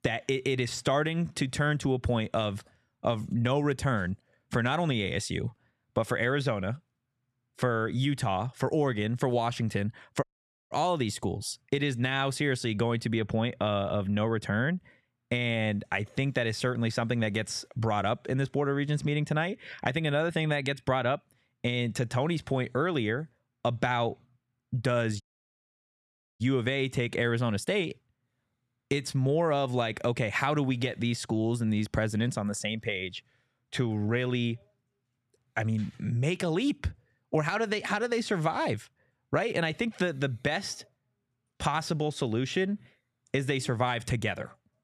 that it, it is starting to turn to a point of, of no return. For not only ASU, but for Arizona, for Utah, for Oregon, for Washington, for all of these schools. It is now seriously going to be a point of, of no return. And I think that is certainly something that gets brought up in this Board of Regents meeting tonight. I think another thing that gets brought up, and to Tony's point earlier about does U of A take Arizona State, it's more of like, okay, how do we get these schools and these presidents on the same page to really? i mean make a leap or how do they how do they survive right and i think the, the best possible solution is they survive together